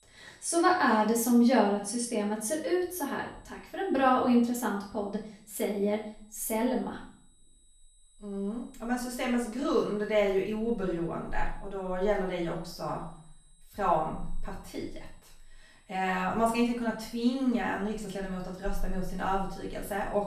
Så vad är det som gör att systemet ser ut så här? Tack för en bra och intressant podd, säger Selma. Mm. Ja, men systemets grund, det är ju oberoende och då gäller det ju också från partiet. Eh, man ska inte kunna tvinga en riksdagsledamot att rösta emot sin övertygelse